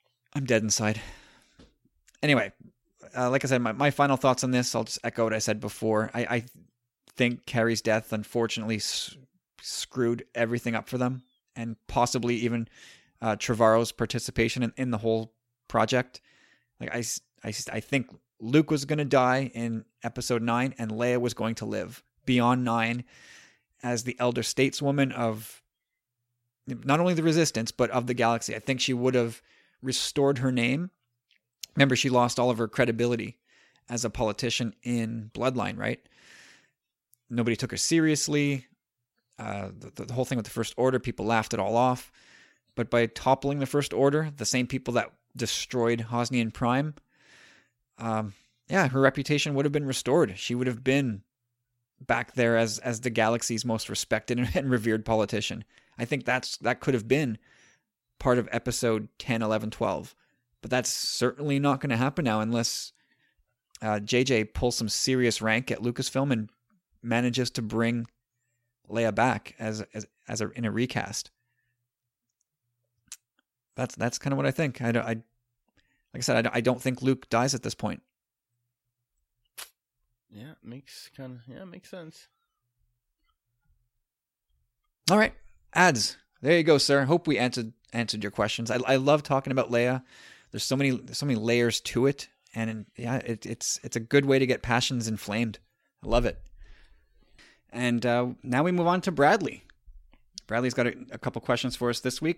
I'm dead inside. Anyway, uh, like I said, my, my final thoughts on this I'll just echo what I said before. I, I think Carrie's death unfortunately s- screwed everything up for them and possibly even uh, Trevorrow's participation in, in the whole project. Like I, I, I think Luke was going to die in episode nine and Leia was going to live. Beyond nine as the elder stateswoman of not only the resistance, but of the galaxy. I think she would have restored her name. Remember, she lost all of her credibility as a politician in Bloodline, right? Nobody took her seriously. Uh the, the whole thing with the First Order, people laughed it all off. But by toppling the First Order, the same people that destroyed Hosnian Prime, um, yeah, her reputation would have been restored. She would have been back there as as the galaxy's most respected and revered politician i think that's that could have been part of episode 10 11 12 but that's certainly not going to happen now unless uh jj pulls some serious rank at lucasfilm and manages to bring leia back as as, as a in a recast that's that's kind of what i think i don't, i like i said I don't, I don't think luke dies at this point yeah, it makes kind of, yeah it makes sense. All right, ads. There you go, sir. Hope we answered answered your questions. I I love talking about Leia. There's so many so many layers to it, and in, yeah, it, it's it's a good way to get passions inflamed. I love it. And uh, now we move on to Bradley. Bradley's got a, a couple of questions for us this